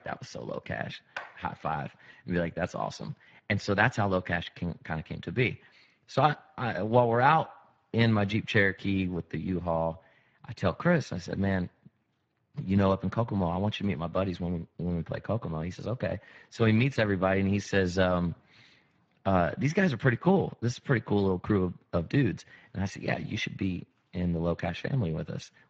"That was so low cash," high five, and be like, "That's awesome." And so that's how low cash kind of came to be. So I, I, while we're out in my Jeep Cherokee with the U-Haul, I tell Chris, I said, "Man, you know up in Kokomo, I want you to meet my buddies when we, when we play Kokomo." He says, "Okay." So he meets everybody, and he says. Um, uh, these guys are pretty cool. This is a pretty cool little crew of, of dudes. And I said, yeah, you should be in the low-cash family with us.